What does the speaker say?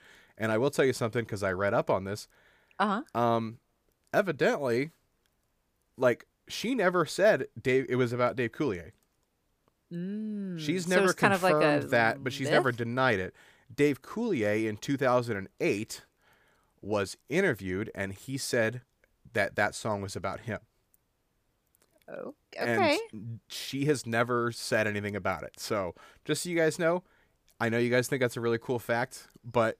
and i will tell you something because i read up on this uh-huh um evidently like she never said Dave, it was about Dave Coulier. Mm, she's never so kind confirmed of like that, but she's myth? never denied it. Dave Coulier in 2008 was interviewed and he said that that song was about him. Oh, okay. And she has never said anything about it. So, just so you guys know, I know you guys think that's a really cool fact, but